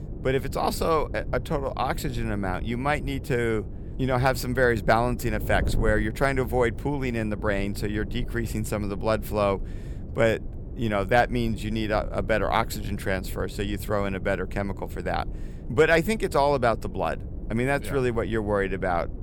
but if it's also a, a total oxygen amount you might need to you know have some various balancing effects where you're trying to avoid pooling in the brain so you're decreasing some of the blood flow but you know that means you need a, a better oxygen transfer, so you throw in a better chemical for that. But I think it's all about the blood. I mean, that's yeah. really what you're worried about